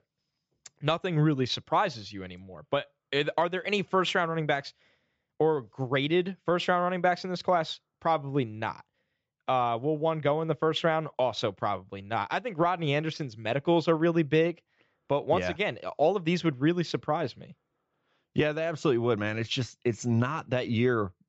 Nothing really surprises you anymore. But are there any first round running backs? Or graded first round running backs in this class? Probably not. Uh, will one go in the first round? Also, probably not. I think Rodney Anderson's medicals are really big. But once yeah. again, all of these would really surprise me. Yeah, they absolutely would, man. It's just, it's not that year.